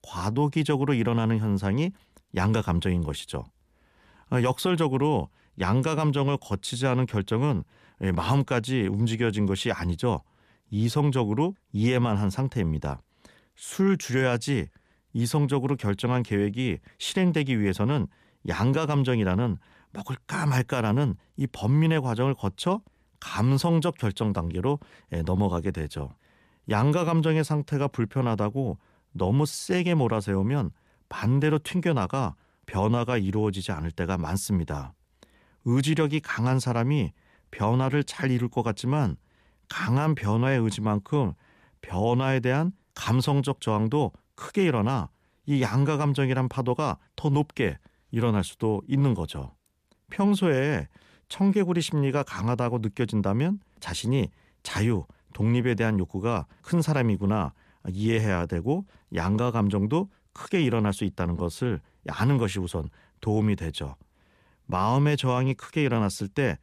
과도기적으로 일어나는 현상이 양가감정인 것이죠 역설적으로 양가감정을 거치지 않은 결정은 마음까지 움직여진 것이 아니죠 이성적으로 이해만 한 상태입니다 술 줄여야지 이성적으로 결정한 계획이 실행되기 위해서는 양가감정이라는 먹을까 말까라는 이범민의 과정을 거쳐 감성적 결정 단계로 넘어가게 되죠 양가감정의 상태가 불편하다고 너무 세게 몰아세우면 반대로 튕겨나가 변화가 이루어지지 않을 때가 많습니다 의지력이 강한 사람이 변화를 잘 이룰 것 같지만 강한 변화의 의지만큼 변화에 대한 감성적 저항도 크게 일어나 이 양가 감정이란 파도가 더 높게 일어날 수도 있는 거죠. 평소에 청개구리 심리가 강하다고 느껴진다면 자신이 자유, 독립에 대한 욕구가 큰 사람이구나 이해해야 되고 양가 감정도 크게 일어날 수 있다는 것을 아는 것이 우선 도움이 되죠. 마음의 저항이 크게 일어났을 때